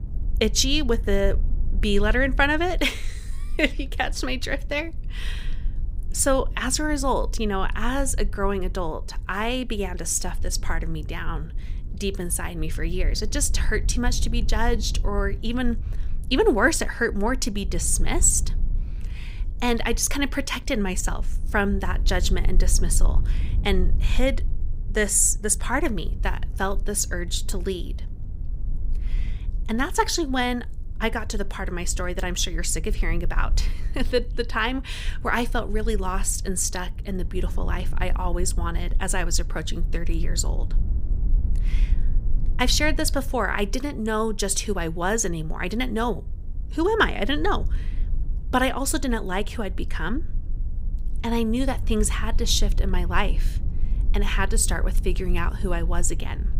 itchy with the. B letter in front of it. if you catch my drift there. So as a result, you know, as a growing adult, I began to stuff this part of me down deep inside me for years. It just hurt too much to be judged, or even even worse, it hurt more to be dismissed. And I just kind of protected myself from that judgment and dismissal and hid this this part of me that felt this urge to lead. And that's actually when i got to the part of my story that i'm sure you're sick of hearing about the, the time where i felt really lost and stuck in the beautiful life i always wanted as i was approaching 30 years old i've shared this before i didn't know just who i was anymore i didn't know who am i i didn't know but i also didn't like who i'd become and i knew that things had to shift in my life and it had to start with figuring out who i was again